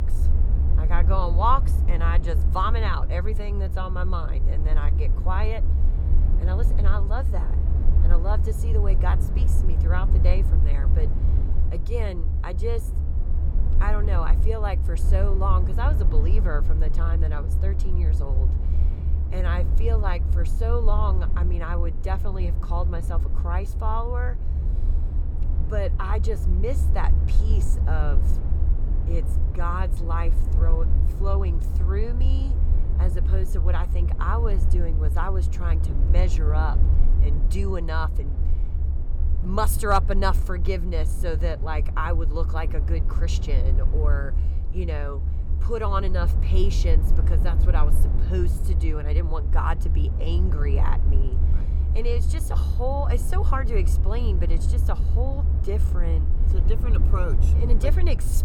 I got go on walks, and I just vomit out everything that's on my mind, and then I get quiet, and I listen, and I love that and i love to see the way god speaks to me throughout the day from there but again i just i don't know i feel like for so long because i was a believer from the time that i was 13 years old and i feel like for so long i mean i would definitely have called myself a christ follower but i just miss that piece of it's god's life throw, flowing through me as opposed to what I think I was doing was I was trying to measure up and do enough and muster up enough forgiveness so that like I would look like a good Christian or, you know, put on enough patience because that's what I was supposed to do. And I didn't want God to be angry at me. Right. And it's just a whole it's so hard to explain, but it's just a whole different. It's a different approach and a but, different